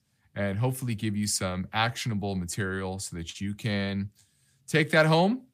and hopefully give you some actionable material so that you can take that home,